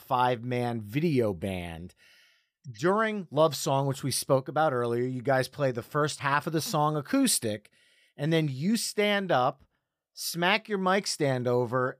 Five Man Video Band, during Love Song, which we spoke about earlier, you guys play the first half of the song acoustic and then you stand up, smack your mic stand over,